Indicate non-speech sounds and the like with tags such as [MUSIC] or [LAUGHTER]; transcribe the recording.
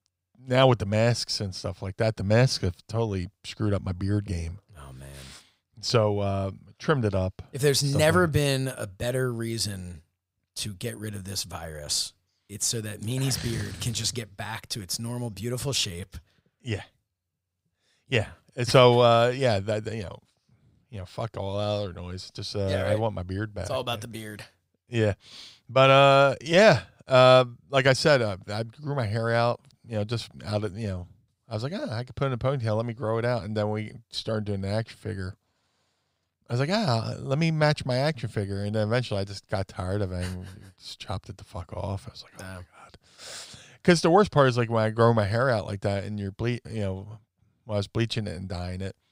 now with the masks and stuff like that, the masks have totally screwed up my beard game. Oh man, so uh, trimmed it up. If there's never like, been a better reason to get rid of this virus. It's so that meanie's beard can just get back to its normal beautiful shape yeah yeah and so uh yeah that you know you know fuck all that other noise just uh, yeah, right. i want my beard back it's all about right. the beard yeah but uh yeah uh like i said uh, i grew my hair out you know just out of you know i was like oh, i could put it in a ponytail let me grow it out and then we started doing the action figure I was like, ah, let me match my action figure, and then eventually I just got tired of it and [LAUGHS] just chopped it the fuck off. I was like, oh no. my god, because the worst part is like when I grow my hair out like that and you're ble- you know, well, I was bleaching it and dyeing it,